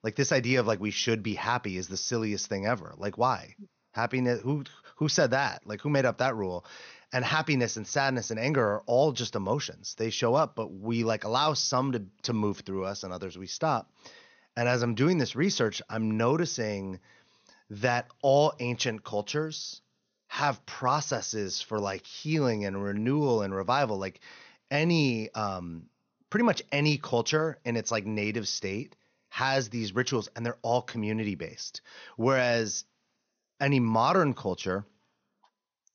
like this idea of like we should be happy is the silliest thing ever. Like, why? Happiness, who who said that? Like, who made up that rule? And happiness and sadness and anger are all just emotions. They show up, but we like allow some to, to move through us and others we stop. And as I'm doing this research, I'm noticing that all ancient cultures have processes for like healing and renewal and revival. Like any um, pretty much any culture in its like native state. Has these rituals and they're all community based. Whereas any modern culture,